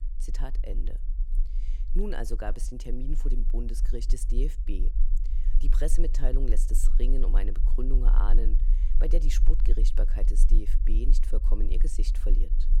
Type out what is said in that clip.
Zitat Ende. Nun also gab es den Termin vor dem Bundesgericht des DFB. Die Pressemitteilung lässt es ringen, um eine Begründung erahnen, bei der die Sportgerichtbarkeit des DFB nicht vollkommen ihr Gesicht verliert.